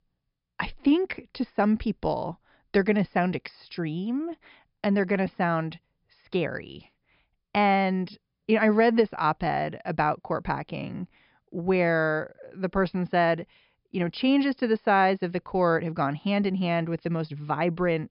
I think to some people, they're going to sound extreme and they're going to sound scary. And you know, i read this op-ed about court packing where the person said you know changes to the size of the court have gone hand in hand with the most vibrant